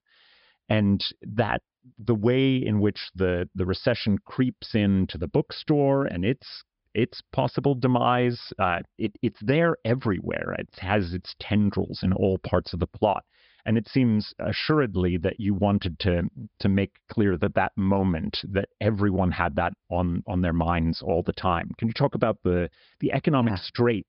And that the way in which the the recession creeps into the bookstore and its its possible demise, uh, it, it's there everywhere. It has its tendrils in all parts of the plot. And it seems assuredly that you wanted to, to make clear that that moment that everyone had that on on their minds all the time. Can you talk about the the economic yeah.